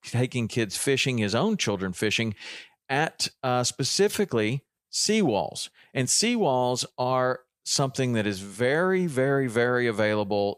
taking kids fishing, his own children fishing, at uh, specifically seawalls. And seawalls are something that is very very very available